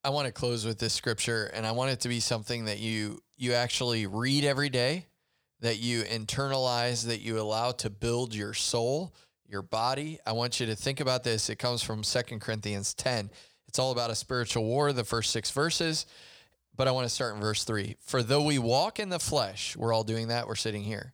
I want to close with this scripture, and I want it to be something that you you actually read every day, that you internalize, that you allow to build your soul your body i want you to think about this it comes from second corinthians 10 it's all about a spiritual war the first 6 verses but i want to start in verse 3 for though we walk in the flesh we're all doing that we're sitting here